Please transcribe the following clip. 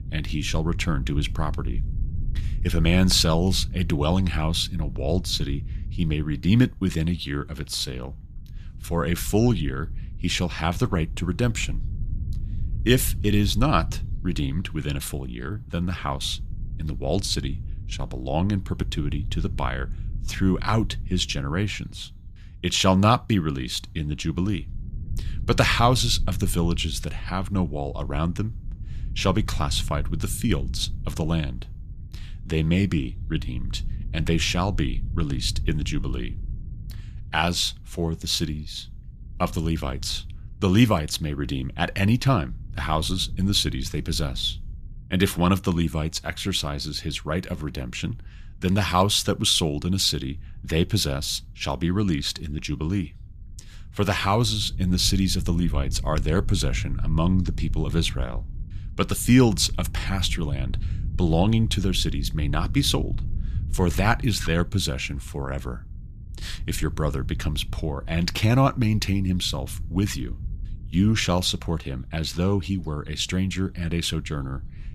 and he shall return to his property. If a man sells a dwelling house in a walled city, he may redeem it within a year of its sale. For a full year he shall have the right to redemption. If it is not redeemed within a full year, then the house in the walled city shall belong in perpetuity to the buyer throughout his generations. It shall not be released in the Jubilee. But the houses of the villages that have no wall around them shall be classified with the fields of the land. They may be redeemed, and they shall be released in the Jubilee. As for the cities of the Levites, the Levites may redeem at any time the houses in the cities they possess. And if one of the Levites exercises his right of redemption, then the house that was sold in a city they possess shall be released in the Jubilee. For the houses in the cities of the Levites are their possession among the people of Israel. But the fields of pasture land, Belonging to their cities may not be sold, for that is their possession forever. If your brother becomes poor and cannot maintain himself with you, you shall support him as though he were a stranger and a sojourner,